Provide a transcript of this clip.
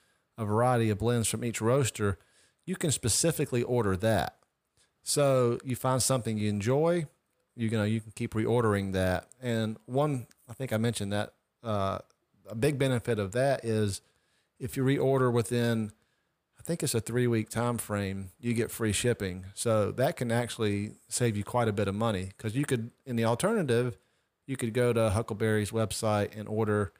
A variety of blends from each roaster. You can specifically order that. So you find something you enjoy. You know, you can keep reordering that. And one, I think I mentioned that uh, a big benefit of that is if you reorder within, I think it's a three-week time frame, you get free shipping. So that can actually save you quite a bit of money because you could, in the alternative, you could go to Huckleberry's website and order